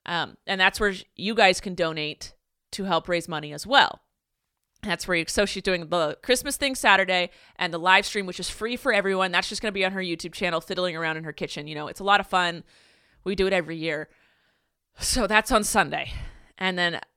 and that's where you guys can donate to help raise money as well. That's where you, so she's doing the Christmas thing Saturday and the live stream, which is free for everyone. That's just gonna be on her YouTube channel fiddling around in her kitchen. you know, it's a lot of fun. We do it every year so that's on sunday and then